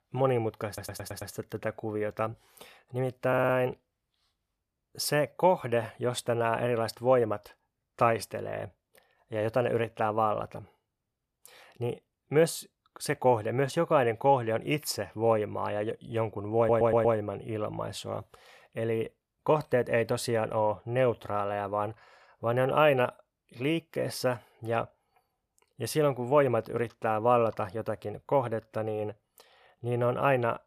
monimutkaista tätä kuviota. Nimittäin se kohde, josta nämä erilaiset voimat taistelee ja jota ne yrittää vallata, niin myös se kohde, myös jokainen kohde on itse voimaa ja jonkun voiman ilmaisua. Eli kohteet ei tosiaan ole neutraaleja, vaan, vaan ne on aina liikkeessä ja, ja, silloin kun voimat yrittää vallata jotakin kohdetta, niin niin on aina